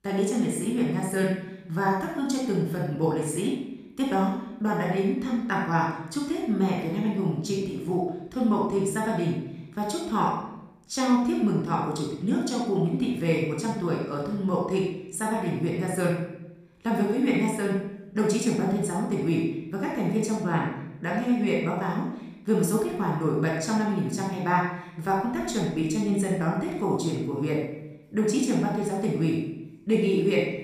tại nghĩa trang liệt sĩ huyện Nga Sơn và thắp hương cho từng phần mộ liệt sĩ. Tiếp đó đoàn đã đến thăm tặng quà chúc Tết mẹ Việt Nam anh hùng Trịnh Thị Vụ thôn Mậu Thịnh xã Ba Đình và chúc thọ, trao thiếp mừng thọ của chủ tịch nước cho cụ Nguyễn Thị Về 100 tuổi ở thôn Mậu Thịnh xã Ba Đình huyện Nga Sơn. Làm việc với huyện Nga Sơn. Đồng chí Trưởng Ban Thiên giáo tỉnh ủy và các thành viên trong đoàn đã nghe huyện báo cáo về một số kết quả nổi bật trong năm 2023 và công tác chuẩn bị cho nhân dân đón Tết cổ truyền của huyện. Đồng chí Trưởng Ban Thiên giáo tỉnh ủy đề nghị huyện